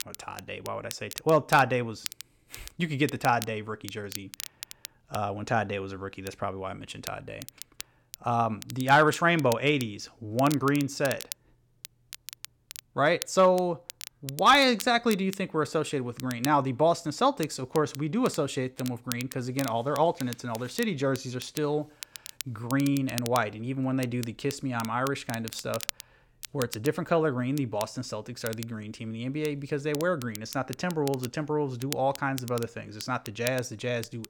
or Todd Day, why would I say, t- well, Todd Day was, you could get the Todd Day rookie jersey uh, when Todd Day was a rookie. That's probably why I mentioned Todd Day. Um, the Irish Rainbow 80s, one green set. Right? So why exactly do you think we're associated with green? Now, the Boston Celtics, of course, we do associate them with green, because again, all their alternates and all their city jerseys are still green and white. And even when they do the kiss me, I'm Irish kind of stuff, where it's a different color green, the Boston Celtics are the green team in the NBA because they wear green. It's not the Timberwolves, the Timberwolves do all kinds of other things. It's not the Jazz, the Jazz do